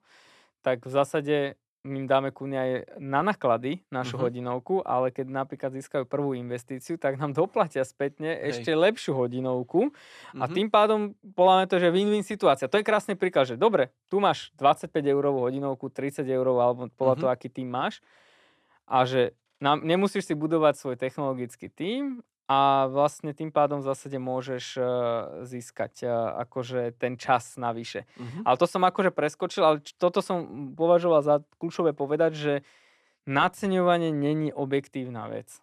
tak v zásade my dáme kunia aj na náklady našu uh-huh. hodinovku, ale keď napríklad získajú prvú investíciu, tak nám doplatia späť ešte lepšiu hodinovku. Uh-huh. A tým pádom, povedáme to, že win situácia. To je krásny príklad, že dobre, tu máš 25-eurovú hodinovku, 30-eurovú alebo podľa uh-huh. toho, aký tým máš. A že nemusíš si budovať svoj technologický tým a vlastne tým pádom v zásade môžeš získať akože ten čas navyše. Uh-huh. Ale to som akože preskočil, ale toto som považoval za kľúčové povedať, že naceňovanie není objektívna vec.